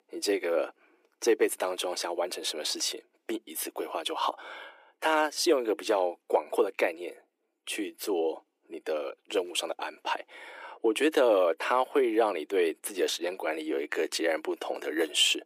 ，你这个这辈子当中想要完成什么事情，并以此规划就好。它是用一个比较广阔的概念去做你的任务上的安排，我觉得它会让你对自己的时间管理有一个截然不同的认识